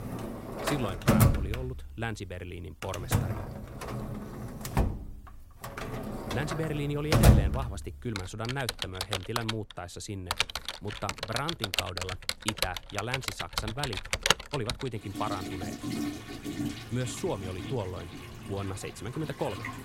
Silloin Brandt oli ollut Länsi-Berliinin pormestari. Länsi-Berliini oli edelleen vahvasti kylmän sodan näyttämö Hentilän muuttaessa sinne, mutta Brandtin kaudella Itä- ja Länsi-Saksan välit olivat kuitenkin parantuneet. Myös Suomi oli tuolloin vuonna